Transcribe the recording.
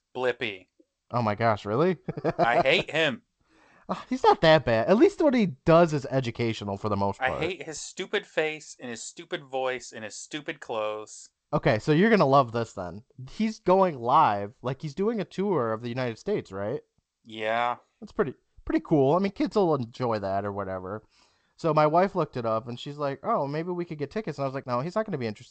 Blippy. Oh my gosh, really? I hate him. Oh, he's not that bad. At least what he does is educational for the most part. I hate his stupid face and his stupid voice and his stupid clothes. Okay, so you're gonna love this then. He's going live, like he's doing a tour of the United States, right? Yeah. That's pretty pretty cool. I mean kids will enjoy that or whatever. So my wife looked it up and she's like, "Oh, maybe we could get tickets." And I was like, "No, he's not going to be